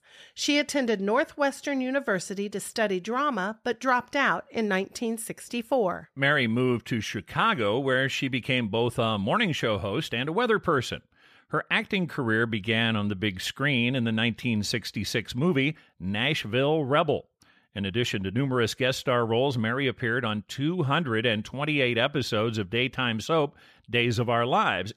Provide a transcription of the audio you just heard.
She attended Northwestern University to study drama but dropped out in 1964. Mary moved to Chicago, where she became both a morning show host and a weather person. Her acting career began on the big screen in the 1966 movie Nashville Rebel. In addition to numerous guest star roles, Mary appeared on 228 episodes of daytime soap Days of Our Lives,